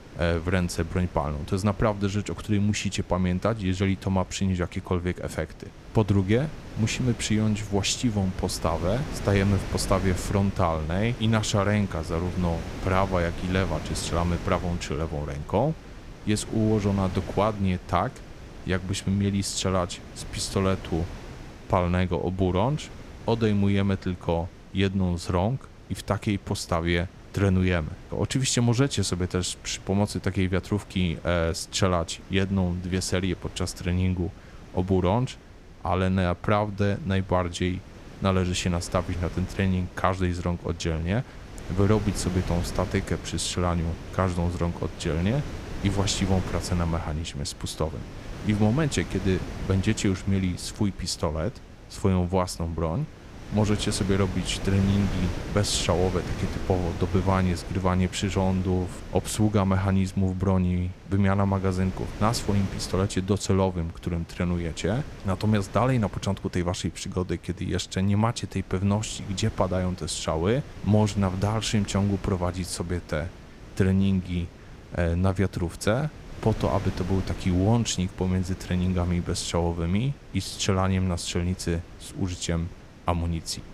w ręce broń palną. To jest naprawdę rzecz, o której musicie pamiętać, jeżeli to ma przynieść jakiekolwiek efekty. Po drugie, Musimy przyjąć właściwą postawę, stajemy w postawie frontalnej, i nasza ręka, zarówno prawa, jak i lewa, czy strzelamy prawą, czy lewą ręką, jest ułożona dokładnie tak, jakbyśmy mieli strzelać z pistoletu palnego oburącz. Odejmujemy tylko jedną z rąk i w takiej postawie trenujemy. Oczywiście, możecie sobie też przy pomocy takiej wiatrówki strzelać jedną, dwie serie podczas treningu oburącz. Ale naprawdę najbardziej należy się nastawić na ten trening każdej z rąk oddzielnie, wyrobić sobie tą statykę przy strzelaniu każdą z rąk oddzielnie i właściwą pracę na mechanizmie spustowym. I w momencie, kiedy będziecie już mieli swój pistolet, swoją własną broń, możecie sobie robić treningi bezstrzałowe, takie typowo dobywanie, zgrywanie przyrządów, obsługa mechanizmów broni, wymiana magazynków na swoim pistolecie docelowym, którym trenujecie. Natomiast dalej na początku tej Waszej przygody, kiedy jeszcze nie macie tej pewności, gdzie padają te strzały, można w dalszym ciągu prowadzić sobie te treningi na wiatrówce, po to, aby to był taki łącznik pomiędzy treningami bezstrzałowymi i strzelaniem na strzelnicy z użyciem Amunicji.